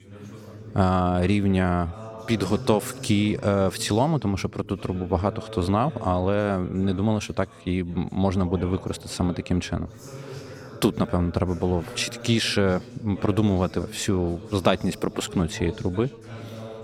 рівня Підготовки в цілому, тому що про ту трубу багато хто знав, але не думали, що так її можна буде використати саме таким чином. Тут, напевно, треба було чіткіше продумувати всю здатність пропускну цієї труби.